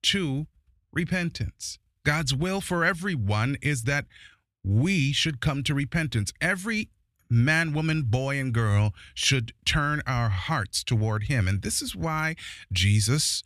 to repentance. God's will for everyone is that we should come to repentance. Every man, woman, boy, and girl should turn our hearts toward him. And this is why Jesus